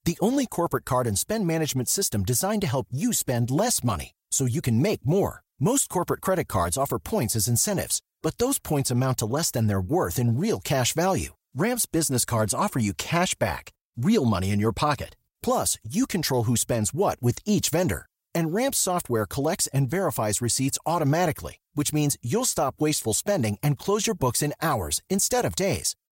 the only corporate card and spend management system designed to help you spend less money so you can make more most corporate credit cards offer points as incentives but those points amount to less than their worth in real cash value ramp's business cards offer you cash back real money in your pocket plus you control who spends what with each vendor and RAMP software collects and verifies receipts automatically, which means you'll stop wasteful spending and close your books in hours instead of days.